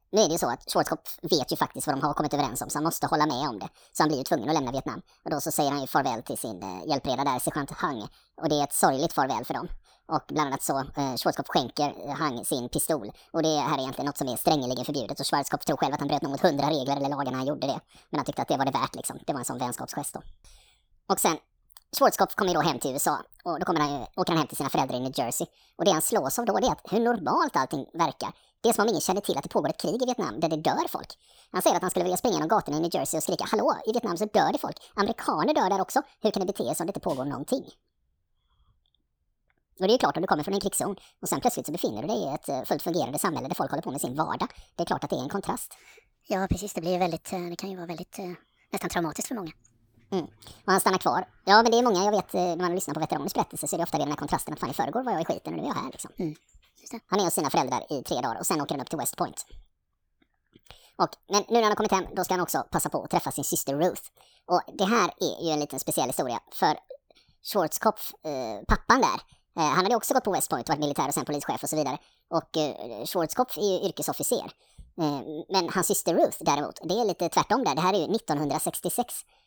Nu är det ju så att Schwarzkopf vet ju faktiskt vad de har kommit överens om, så han måste hålla med om det. Så han blir ju tvungen att lämna Vietnam. Och då så säger han ju farväl till sin hjälpreda där, sergeant Hang. Och det är ett sorgligt farväl för dem. Och bland annat så uh, Schwarzkopf skänker uh, Hang sin pistol. Och det är här är egentligen något som är strängeligen förbjudet. Och Schwarzkopf tror själv att han bröt något mot hundra regler eller lagarna när han gjorde det. Men han tyckte att det var det värt, liksom. det var en sån vänskapsgest då. Och sen, Schwartzkopf kommer ju då hem till USA. Och då kommer han, åker han hem till sina föräldrar i New Jersey. Och det han slås av då, det är att hur normalt allting verkar. Det är som om ingen känner till att det pågår ett krig i Vietnam, där det dör folk. Han säger att han skulle vilja springa genom gatorna i New Jersey och skrika ”Hallå, i Vietnam så dör det folk. Amerikaner dör där också. Hur kan det bete sig som det inte pågår någonting? Och det är ju klart om du kommer från en krigszon och sen plötsligt så befinner du dig i ett fullt fungerande samhälle där folk håller på med sin vardag. Det är klart att det är en kontrast. Ja, precis. Det, blir väldigt, det kan ju vara väldigt nästan traumatiskt för många. Mm. Och han stannar kvar. Ja, men det är många, jag vet, när man lyssnar på veteraners berättelser så är det ofta den här kontrasten att fan i förrgår var jag i skiten och nu är jag här liksom. Mm. Just det. Han är hos sina föräldrar i tre dagar och sen åker den upp till West Point. Och, men nu när han har kommit hem då ska han också passa på att träffa sin syster Ruth. Och det här är ju en liten speciell historia för Schwartzkopf, pappan där, han hade ju också gått på West Point och varit militär och sen polischef och så vidare. Och Schwartzkopf är ju yrkesofficer. Men hans syster Ruth däremot, det är lite tvärtom där. Det här är ju 1966.